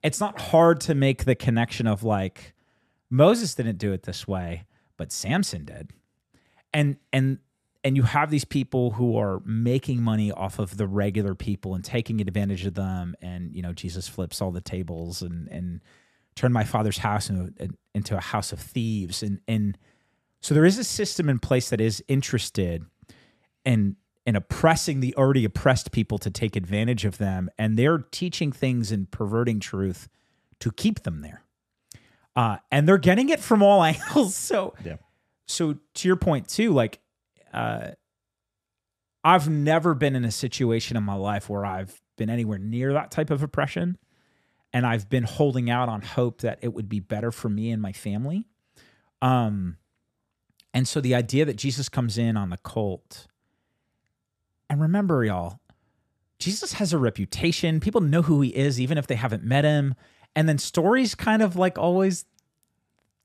it's not hard to make the connection of like, Moses didn't do it this way, but Samson did. And, and, and you have these people who are making money off of the regular people and taking advantage of them and you know Jesus flips all the tables and and turn my father's house into a house of thieves and and so there is a system in place that is interested in in oppressing the already oppressed people to take advantage of them and they're teaching things and perverting truth to keep them there uh and they're getting it from all angles so yeah. so to your point too like uh I've never been in a situation in my life where I've been anywhere near that type of oppression and I've been holding out on hope that it would be better for me and my family. Um and so the idea that Jesus comes in on the cult. And remember y'all, Jesus has a reputation. People know who he is even if they haven't met him. And then stories kind of like always